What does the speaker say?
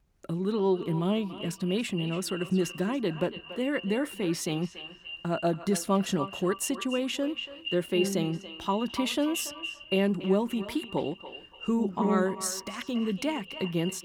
a little, in my estimation, you know, sort of misguided. But they're they're facing a, a dysfunctional court situation. They're facing mm-hmm. politicians and wealthy people who mm-hmm. are stacking the deck against